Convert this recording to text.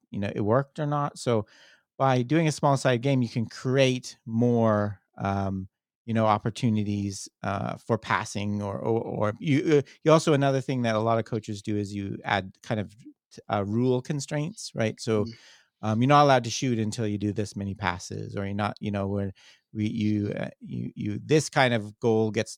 you know, it worked or not. So by doing a small sided game, you can create more, um, you know opportunities uh, for passing, or, or or you you also another thing that a lot of coaches do is you add kind of uh, rule constraints, right? So mm-hmm. um, you're not allowed to shoot until you do this many passes, or you're not you know where we you uh, you, you this kind of goal gets